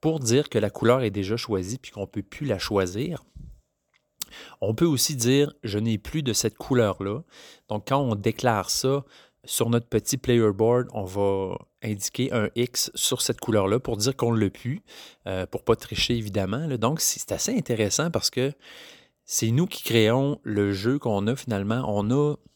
pour dire que la couleur est déjà choisie puis qu'on ne peut plus la choisir. On peut aussi dire, je n'ai plus de cette couleur-là. Donc, quand on déclare ça sur notre petit player board, on va indiquer un X sur cette couleur-là pour dire qu'on ne l'a plus, pour ne pas tricher, évidemment. Donc, c'est assez intéressant parce que. C'est nous qui créons le jeu qu'on a finalement on a